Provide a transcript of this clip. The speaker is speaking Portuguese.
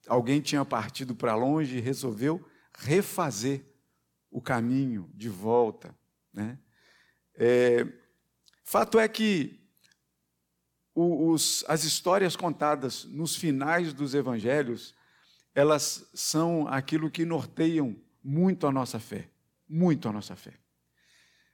alguém tinha partido para longe e resolveu refazer o caminho de volta. Né? É, fato é que os, as histórias contadas nos finais dos evangelhos Elas são aquilo que norteiam muito a nossa fé Muito a nossa fé